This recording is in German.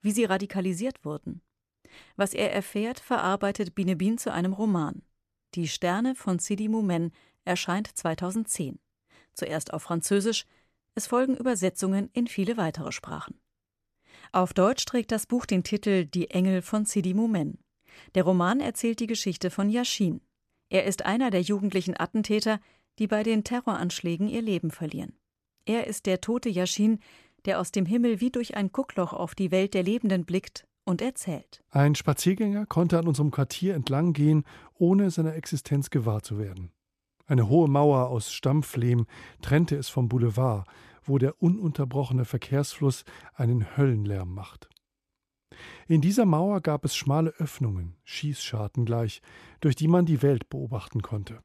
wie sie radikalisiert wurden. Was er erfährt, verarbeitet Binebin zu einem Roman Die Sterne von Sidi Moumen. Erscheint 2010. Zuerst auf Französisch, es folgen Übersetzungen in viele weitere Sprachen. Auf Deutsch trägt das Buch den Titel Die Engel von Sidi Moumen. Der Roman erzählt die Geschichte von Yashin. Er ist einer der jugendlichen Attentäter, die bei den Terroranschlägen ihr Leben verlieren. Er ist der tote Yashin, der aus dem Himmel wie durch ein Guckloch auf die Welt der Lebenden blickt und erzählt. Ein Spaziergänger konnte an unserem Quartier entlang gehen, ohne seiner Existenz gewahr zu werden. Eine hohe Mauer aus Stampflehm trennte es vom Boulevard, wo der ununterbrochene Verkehrsfluss einen Höllenlärm macht. In dieser Mauer gab es schmale Öffnungen, Schießscharten gleich, durch die man die Welt beobachten konnte.